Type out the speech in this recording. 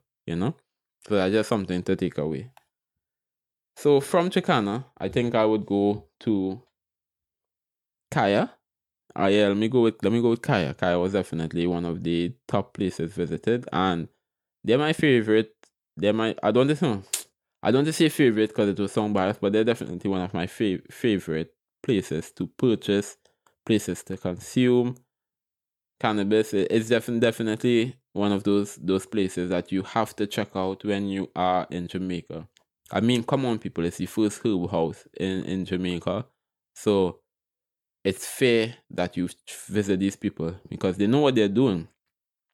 you know so that's just something to take away so from chicana i think i would go to kaya oh uh, yeah let me go with let me go with kaya kaya was definitely one of the top places visited and they're my favorite they're my i don't know i don't just say favorite because it was song bias but they're definitely one of my fav- favorite places to purchase places to consume cannabis is definitely one of those those places that you have to check out when you are in jamaica i mean come on people it's the first hub house in, in jamaica so it's fair that you visit these people because they know what they're doing